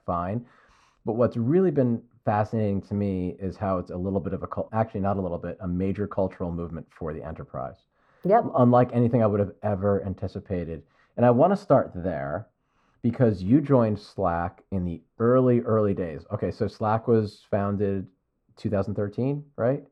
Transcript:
fine but what's really been fascinating to me is how it's a little bit of a actually not a little bit a major cultural movement for the enterprise yep unlike anything i would have ever anticipated and i want to start there because you joined slack in the early early days okay so slack was founded 2013 right